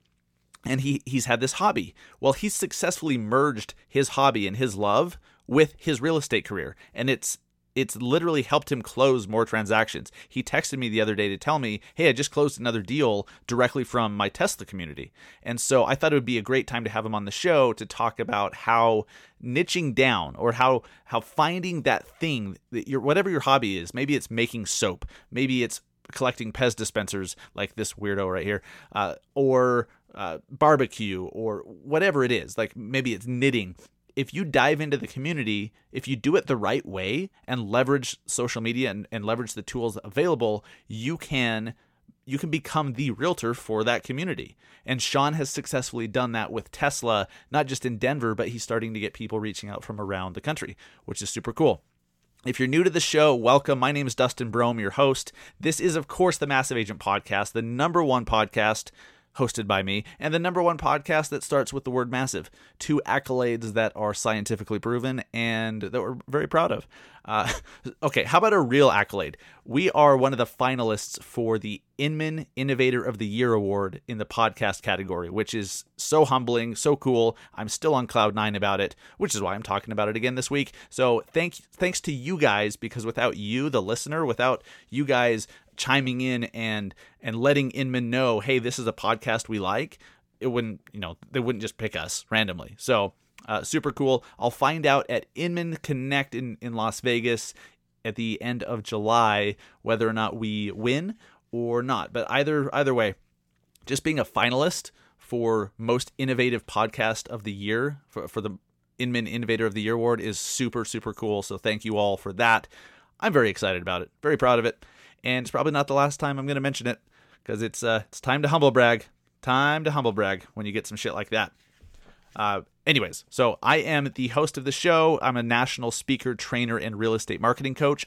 And he he's had this hobby. Well, he's successfully merged his hobby and his love with his real estate career, and it's it's literally helped him close more transactions. He texted me the other day to tell me, "Hey, I just closed another deal directly from my Tesla community." And so I thought it would be a great time to have him on the show to talk about how niching down or how how finding that thing that your whatever your hobby is. Maybe it's making soap. Maybe it's collecting Pez dispensers like this weirdo right here, uh, or uh, barbecue, or whatever it is. Like maybe it's knitting. If you dive into the community, if you do it the right way and leverage social media and, and leverage the tools available, you can you can become the realtor for that community. And Sean has successfully done that with Tesla, not just in Denver, but he's starting to get people reaching out from around the country, which is super cool. If you're new to the show, welcome. My name is Dustin Brome, your host. This is, of course, the Massive Agent Podcast, the number one podcast. Hosted by me and the number one podcast that starts with the word massive, two accolades that are scientifically proven and that we're very proud of. Uh, okay, how about a real accolade? We are one of the finalists for the Inman Innovator of the Year award in the podcast category, which is so humbling, so cool. I'm still on cloud nine about it, which is why I'm talking about it again this week. So thank thanks to you guys because without you, the listener, without you guys chiming in and, and letting Inman know, Hey, this is a podcast we like it wouldn't, you know, they wouldn't just pick us randomly. So, uh, super cool. I'll find out at Inman connect in, in Las Vegas at the end of July, whether or not we win or not, but either, either way, just being a finalist for most innovative podcast of the year for, for the Inman innovator of the year award is super, super cool. So thank you all for that. I'm very excited about it. Very proud of it. And it's probably not the last time I'm going to mention it, because it's uh, it's time to humble brag. Time to humble brag when you get some shit like that. Uh Anyways, so I am the host of the show. I'm a national speaker, trainer, and real estate marketing coach.